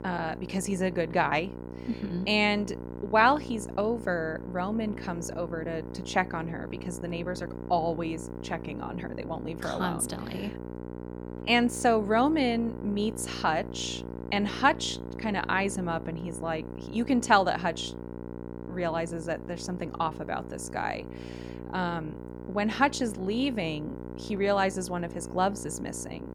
because he's a good guy, mm-hmm. and. While he's over, Roman comes over to, to check on her because the neighbors are always checking on her. They won't leave her Constantly. alone. And so Roman meets Hutch, and Hutch kind of eyes him up. And he's like, You can tell that Hutch realizes that there's something off about this guy. Um, when Hutch is leaving, he realizes one of his gloves is missing.